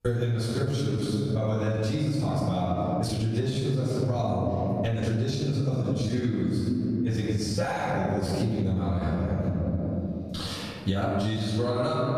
in the scriptures what uh, jesus talks about is the traditions that's the problem and the traditions of the jews is exactly what's keeping them out of heaven yeah jesus brought it up